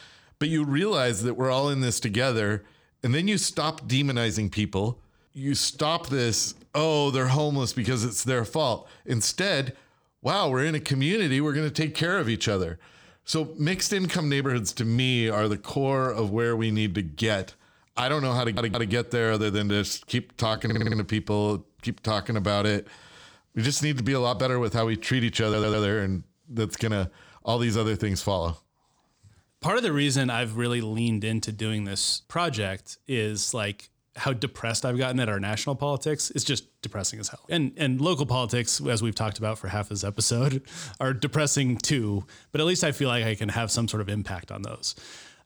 But you realize that we're all in this together and then you stop demonizing people. You stop this, oh, they're homeless because it's their fault. Instead, wow, we're in a community, we're going to take care of each other. So, mixed income neighborhoods to me are the core of where we need to get. I don't know how to get there other than just keep talking to people, keep talking about it. We just need to be a lot better with how we treat each other, and that's gonna all these other things follow. Part of the reason I've really leaned into doing this project is like, how depressed I've gotten at our national politics is just depressing as hell. And and local politics, as we've talked about for half this episode, are depressing too. But at least I feel like I can have some sort of impact on those